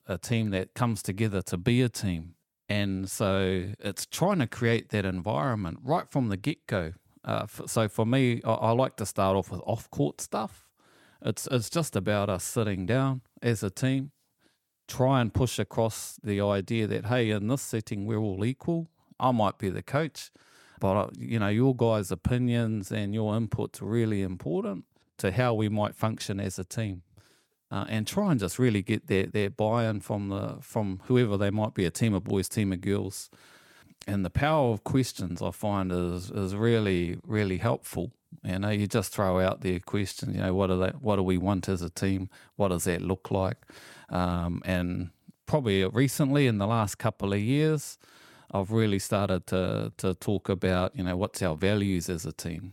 a team that comes together to be a team and so it's trying to create that environment right from the get-go uh, so for me I, I like to start off with off-court stuff. It's, it's just about us sitting down as a team. Try and push across the idea that, hey, in this setting we're all equal, I might be the coach, but I, you know your guys' opinions and your inputs really important to how we might function as a team. Uh, and try and just really get that, that buy-in from, the, from whoever they might be a team of boys, team of girls. And the power of questions, I find is, is really, really helpful. You know you just throw out the question, you know what, are they, what do we want as a team? What does that look like? Um, and probably recently in the last couple of years, I've really started to, to talk about you know what's our values as a team,